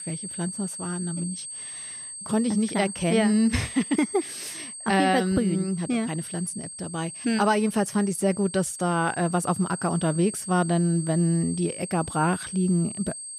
welche Pflanzen es waren, da bin ich konnte ich nicht klar. erkennen. Ja. Ach, jeden Fall Grün. Hat auch ja. keine Pflanzen-App dabei. Hm. Aber jedenfalls fand ich sehr gut, dass da äh, was auf dem Acker unterwegs war. Denn wenn die Äcker brach, liegen.